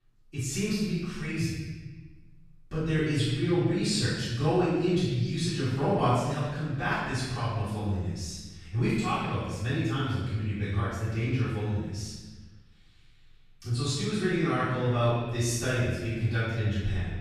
it seems to be crazy, but there is real research going into the usage of robots to help combat this problem of loneliness. And we've talked about this many times in the community of Big Hearts. The danger of loneliness. And so Stu is reading an article about this study that's being conducted in Japan.